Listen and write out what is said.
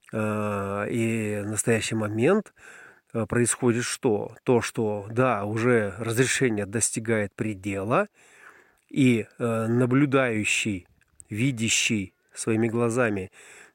И в настоящий момент происходит что? То, что да, уже разрешение достигает предела, и наблюдающий, видящий своими глазами